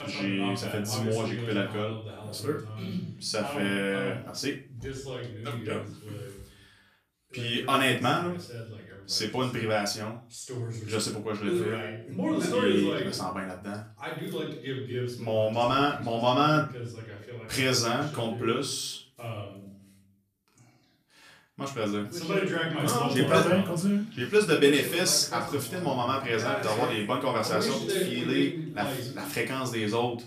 j'ai... ça fait dix mois que j'ai coupé l'alcool bien yes, sûr ça fait merci no job. puis honnêtement là c'est pas une privation je sais pourquoi je l'ai fait puis je me sens bien là dedans mon moment mon moment présent compte plus comment je pourrais dire ah, j'étais en train de continuer. J'ai plus de bénéfices à profiter de mon moment présent et d'avoir des bonnes conversations et de filer la, la fréquence des autres